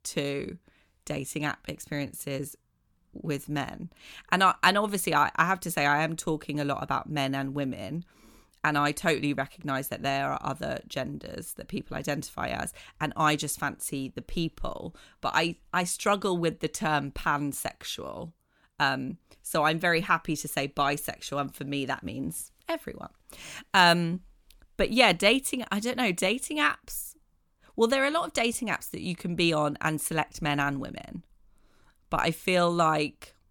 to dating app experiences with men and I, and obviously I, I have to say I am talking a lot about men and women and i totally recognize that there are other genders that people identify as and i just fancy the people but i, I struggle with the term pansexual um, so i'm very happy to say bisexual and for me that means everyone um, but yeah dating i don't know dating apps well there are a lot of dating apps that you can be on and select men and women but i feel like